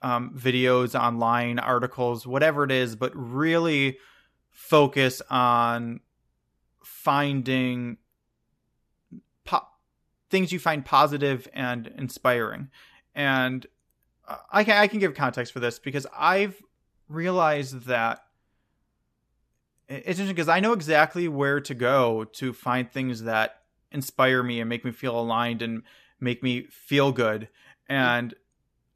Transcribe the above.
um, videos online, articles, whatever it is, but really focus on finding pop things you find positive and inspiring. And I can, I can give context for this because I've realized that it's interesting because I know exactly where to go to find things that inspire me and make me feel aligned and make me feel good. And